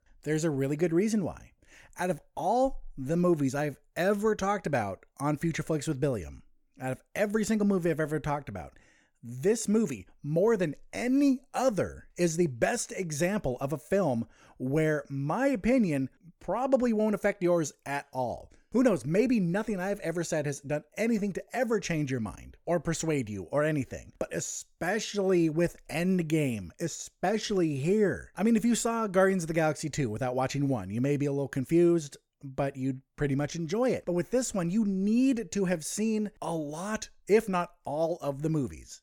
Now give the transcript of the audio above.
There's a really good reason why. Out of all the movies I've ever talked about on Future Flicks with Billiam, out of every single movie I've ever talked about, this movie, more than any other, is the best example of a film where my opinion probably won't affect yours at all. Who knows? Maybe nothing I've ever said has done anything to ever change your mind or persuade you or anything. But especially with Endgame, especially here. I mean, if you saw Guardians of the Galaxy 2 without watching one, you may be a little confused, but you'd pretty much enjoy it. But with this one, you need to have seen a lot, if not all, of the movies.